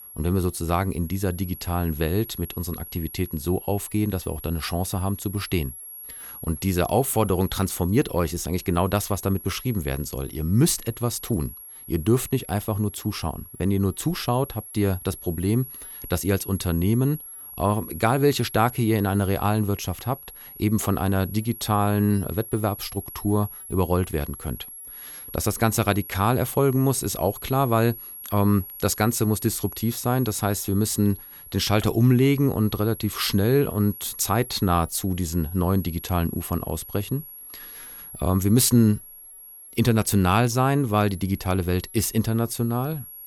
und wenn wir sozusagen in dieser digitalen Welt mit unseren Aktivitäten so aufgehen, dass wir auch da eine Chance haben zu bestehen. Und diese Aufforderung transformiert euch ist eigentlich genau das, was damit beschrieben werden soll. Ihr müsst etwas tun. Ihr dürft nicht einfach nur zuschauen. Wenn ihr nur zuschaut, habt ihr das Problem, dass ihr als Unternehmen, egal welche Stärke ihr in einer realen Wirtschaft habt, eben von einer digitalen Wettbewerbsstruktur überrollt werden könnt dass das ganze radikal erfolgen muss ist auch klar weil ähm, das ganze muss disruptiv sein das heißt wir müssen den schalter umlegen und relativ schnell und zeitnah zu diesen neuen digitalen ufern ausbrechen ähm, wir müssen international sein weil die digitale welt ist international.